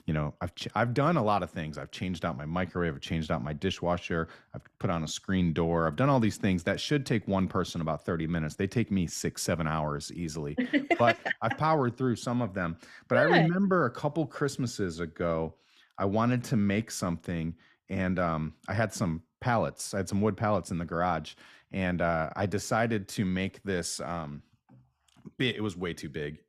you know, I've ch- I've done a lot of things. I've changed out my microwave. I've changed out my dishwasher. I've put on a screen door. I've done all these things that should take one person about thirty minutes. They take me six, seven hours easily. But I've powered through some of them. But I remember a couple Christmases ago, I wanted to make something, and um, I had some pallets. I had some wood pallets in the garage, and uh, I decided to make this um. It was way too big